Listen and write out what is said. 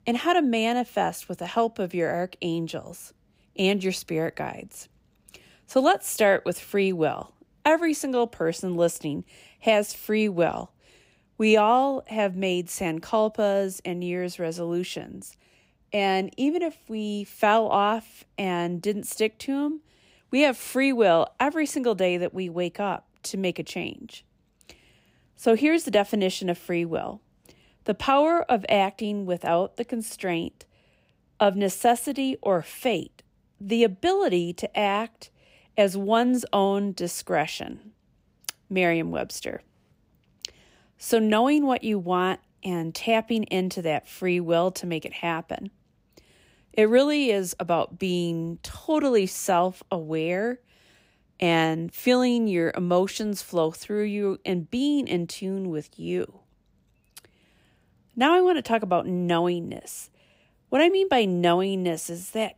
and how to manifest with the help of your archangels and your spirit guides so let's start with free will Every single person listening has free will. We all have made Sankalpas and years resolutions. And even if we fell off and didn't stick to them, we have free will every single day that we wake up to make a change. So here's the definition of free will the power of acting without the constraint of necessity or fate, the ability to act. As one's own discretion, Merriam Webster. So, knowing what you want and tapping into that free will to make it happen, it really is about being totally self aware and feeling your emotions flow through you and being in tune with you. Now, I want to talk about knowingness. What I mean by knowingness is that